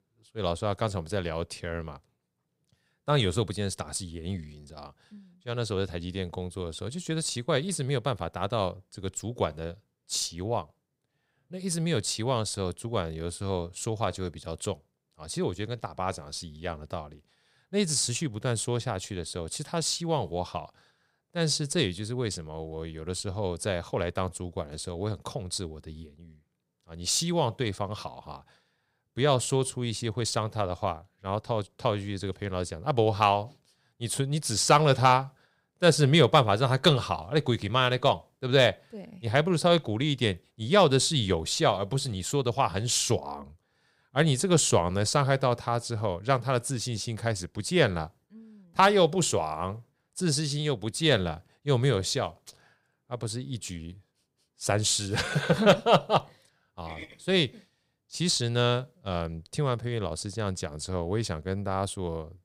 所以老说啊，刚才我们在聊天嘛，当然有时候不见得是打，是言语，你知道就像那时候在台积电工作的时候，就觉得奇怪，一直没有办法达到这个主管的。期望，那一直没有期望的时候，主管有的时候说话就会比较重啊。其实我觉得跟打巴掌是一样的道理。那一直持续不断说下去的时候，其实他希望我好，但是这也就是为什么我有的时候在后来当主管的时候，我很控制我的言语啊。你希望对方好哈，不要说出一些会伤他的话，然后套套一句这个培训老师讲啊，不，好，你存，你只伤了他。但是没有办法让他更好，来鼓励嘛来讲，对不對,对？你还不如稍微鼓励一点。你要的是有效，而不是你说的话很爽。而你这个爽呢，伤害到他之后，让他的自信心开始不见了。嗯、他又不爽，自私心又不见了，又没有效，而不是一举三失啊 。所以其实呢，嗯、呃，听完佩玉老师这样讲之后，我也想跟大家说